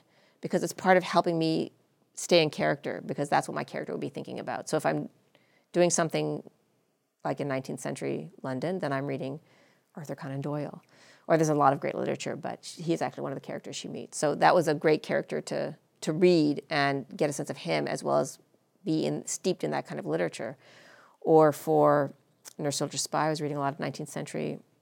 because it's part of helping me stay in character because that's what my character will be thinking about. So if I'm doing something like in 19th century London, then I'm reading Arthur Conan Doyle or there's a lot of great literature, but he's actually one of the characters she meets. So that was a great character to to read and get a sense of him as well as be in, steeped in that kind of literature, or for nurse soldier spy, I was reading a lot of nineteenth century,